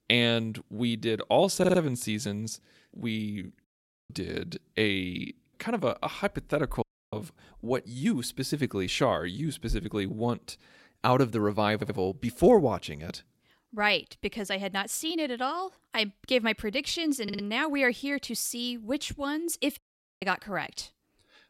and we did all 7 seasons. We did a Kind of a, a hypothetical of what you specifically Shar, you specifically want out of the revival before watching it. Right, because I had not seen it at all. I gave my predictions and now we are here to see which ones, if I got correct.